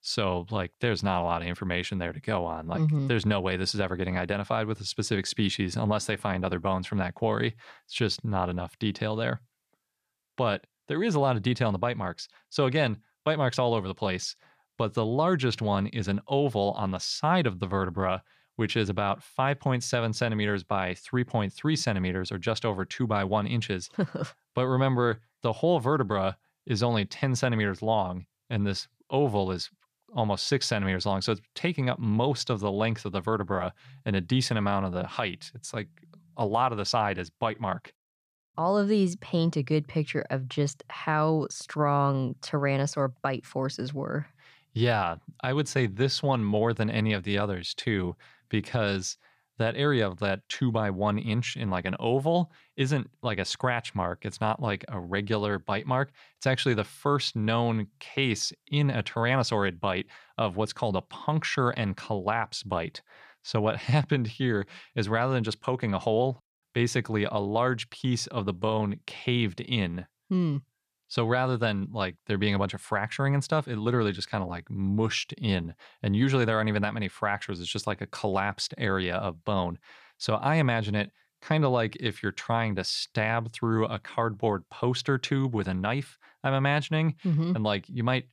So, like, there's not a lot of information there to go on. Like, mm-hmm. there's no way this is ever getting identified with a specific species unless they find other bones from that quarry. It's just not enough detail there. But there is a lot of detail in the bite marks. So, again, bite marks all over the place, but the largest one is an oval on the side of the vertebra, which is about 5.7 centimeters by 3.3 centimeters or just over two by one inches. but remember, the whole vertebra is only 10 centimeters long, and this oval is almost six centimeters long. So, it's taking up most of the length of the vertebra and a decent amount of the height. It's like a lot of the side is bite mark. All of these paint a good picture of just how strong Tyrannosaur bite forces were. Yeah, I would say this one more than any of the others, too, because that area of that two by one inch in like an oval isn't like a scratch mark. It's not like a regular bite mark. It's actually the first known case in a Tyrannosaurid bite of what's called a puncture and collapse bite. So, what happened here is rather than just poking a hole, Basically, a large piece of the bone caved in. Hmm. So rather than like there being a bunch of fracturing and stuff, it literally just kind of like mushed in. And usually there aren't even that many fractures. It's just like a collapsed area of bone. So I imagine it kind of like if you're trying to stab through a cardboard poster tube with a knife, I'm imagining, mm-hmm. and like you might